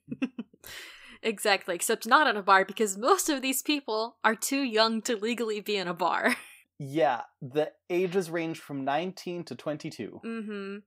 exactly, except not on a bar because most of these people are too young to legally be in a bar. yeah, the ages range from nineteen to twenty-two. Mm-hmm.